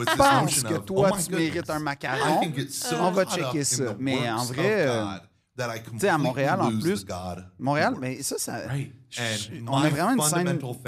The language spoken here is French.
pense que toi, tu mérites un macaron, euh, on va checker ça. Mais en vrai. Euh, sais, à Montréal en plus, Montréal, mais ça, ça, je, je, on a vraiment une scène